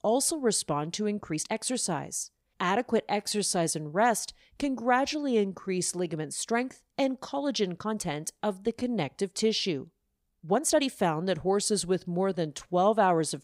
also respond to increased exercise. Adequate exercise and rest can gradually increase ligament strength and collagen content of the connective tissue. One study found that horses with more than 12 hours of